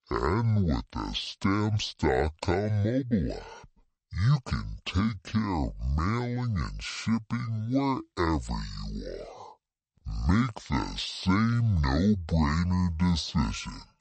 And with the stamps.com mobile app, you can take care of mailing and shipping wherever you are. Make the same no-brainer decision